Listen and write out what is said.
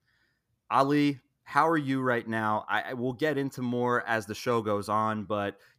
Ali, how are you right now? I, I will get into more as the show goes on. But